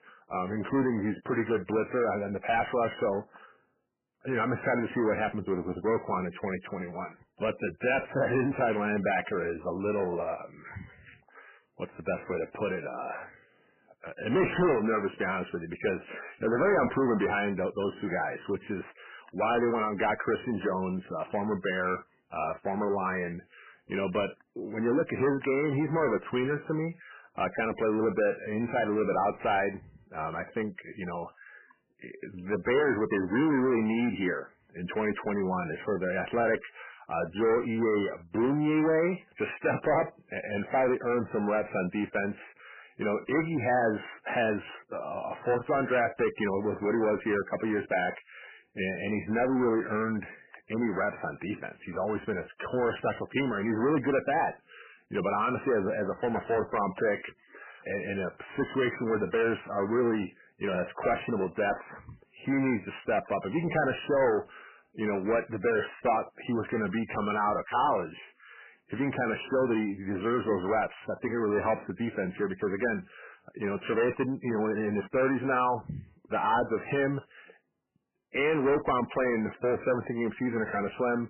um, including he's a pretty good blitzer and the pass rush. So, you know, I'm excited to see what happens with with Roquan in 2021. But the depth at inside linebacker is a little. Um what's the best way to put it uh, it makes me a little nervous to be honest with you because you know, they're very unproven behind th- those two guys which is why they went out and got christian jones uh, former bear uh, former lion you know but when you look at his game he's more of a tweener to me uh, kind of play a little bit inside a little bit outside um, i think you know the bears what they really really need here in 2021 is for the athletic uh, Joel EA Bounyway to step up and, and finally earn some reps on defense. You know, Iggy has has a fourth round draft pick, you know, it was what he was here a couple years back and, and he's never really earned any reps on defense. He's always been a core special teamer and he's really good at that. You know, but honestly as as a former fourth round pick in, in a situation where the Bears are really, you know, has questionable depth he needs to step up. If he can kind of show, you know, what the Bears thought he was going to be coming out of college, if he can kind of show that he deserves those reps, I think it really helps the defense here because, again, you know, Trevathan, you know, in his 30s now, the odds of him and Roquan playing the full 17-game season are kind of slim.